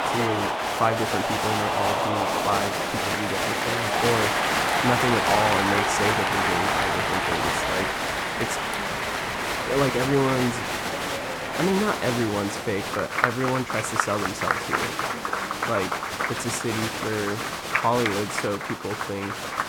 to five different people and they all do five completely different things or nothing at all and they say that they're doing five different things. Like, Wait, it's. What do you mean? You know, like, everyone's. I mean, not everyone's fake, but everyone tries to sell themselves here. Mm-hmm. Like, it's a city for Hollywood, so people think,